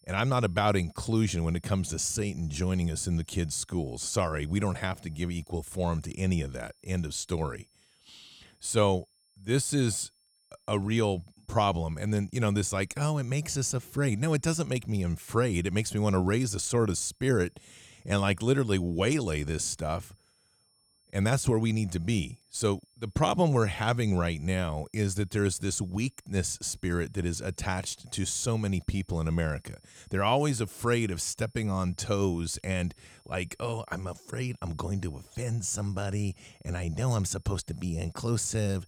And I'm not about inclusion when it comes to Satan joining us in the kids' schools. Sorry, we don't have to give equal form to any of that. End of story. So this is a real problem and then you know this like oh it makes us afraid no it doesn't make me afraid it makes me want to raise the sort of spirit and like literally waylay this stuff and that's where we need to be. So, the problem we're having right now is that there's this weakness spirit that is attached to so many people in America. They're always afraid of stepping on toes and, like, oh, I'm afraid I'm going to offend somebody. And I know I'm supposed to be inclusive,